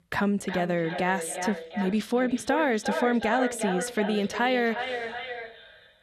come together gas to maybe form stars to form galaxies for the entire